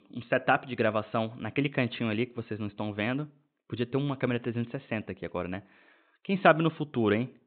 um setup de gravação naquele cantinho ali que vocês não estão vendo. Podia ter uma câmera 360 aqui agora, né? Quem sabe no futuro, hein?